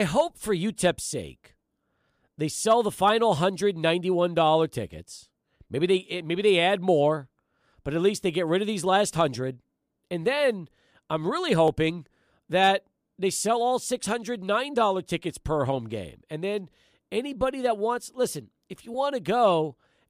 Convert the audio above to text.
hope for UTEP's sake they sell the final hundred ninety-one dollar tickets. Maybe they maybe they add more, but at least they get rid of these last hundred. And then I'm really hoping that they sell all six hundred nine dollar tickets per home game. And then anybody that wants listen, if you want to go,